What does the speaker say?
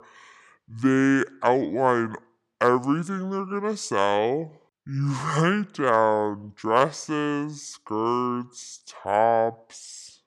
they outline everything they're going to sell. You write down dresses, skirts, tops,